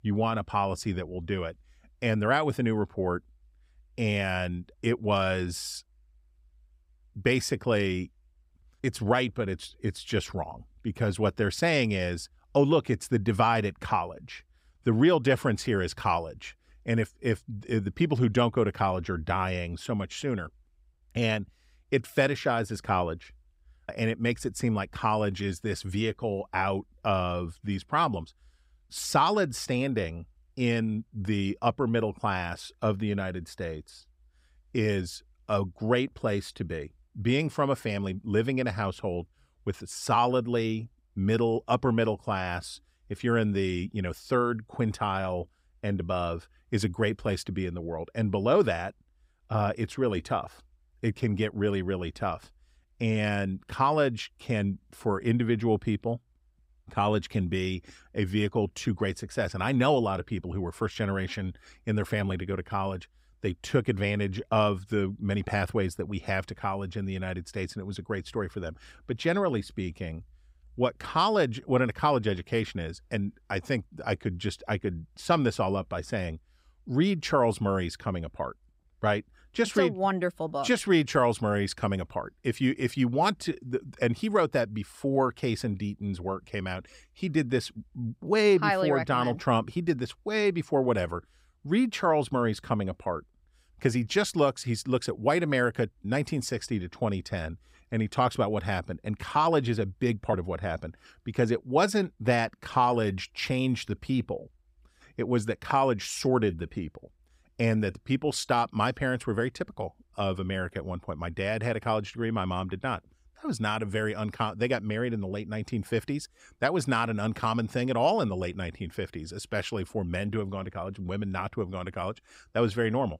you want a policy that will do it and they're out with a new report and it was basically it's right but it's it's just wrong because what they're saying is oh look it's the divided college the real difference here is college and if if the people who don't go to college are dying so much sooner and it fetishizes college and it makes it seem like college is this vehicle out of these problems solid standing in the upper middle class of the united states is a great place to be being from a family living in a household with a solidly middle upper middle class if you're in the you know third quintile and above is a great place to be in the world and below that uh, it's really tough it can get really really tough and college can for individual people college can be a vehicle to great success and i know a lot of people who were first generation in their family to go to college they took advantage of the many pathways that we have to college in the united states and it was a great story for them but generally speaking what college what in a college education is and i think i could just i could sum this all up by saying read charles murray's coming apart right just it's read, a wonderful book. Just read Charles Murray's *Coming Apart*. If you if you want to, th- and he wrote that before Case and Deaton's work came out, he did this way Highly before recommend. Donald Trump. He did this way before whatever. Read Charles Murray's *Coming Apart* because he just looks he looks at white America 1960 to 2010 and he talks about what happened. And college is a big part of what happened because it wasn't that college changed the people; it was that college sorted the people and that the people stop my parents were very typical of america at one point my dad had a college degree my mom did not that was not a very uncommon they got married in the late 1950s that was not an uncommon thing at all in the late 1950s especially for men to have gone to college and women not to have gone to college that was very normal